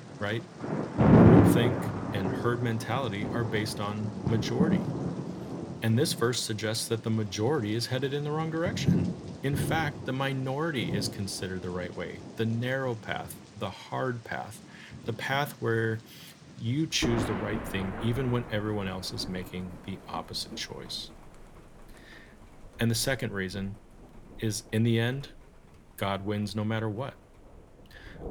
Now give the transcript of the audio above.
right? Groupthink and herd mentality are based on majority. And this verse suggests that the majority is headed in the wrong direction. In fact, the minority is considered the right way, the narrow path, the hard path, the path where you choose the right thing, even when everyone else is making the opposite choice. And the second reason is in the end, God wins no matter what.